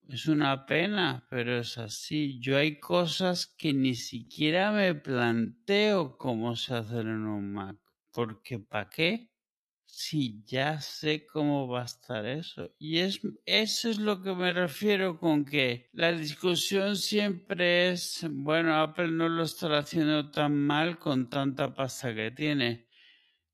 es una pena, pero es así. Yo hay cosas que ni siquiera me planteo cómo se hacen en un Mac, porque ¿para qué? Si ya sé cómo va a estar eso. Y es, eso es lo que me refiero con que la discusión siempre es, bueno, Apple no lo está haciendo tan mal con tanta pasta que tiene.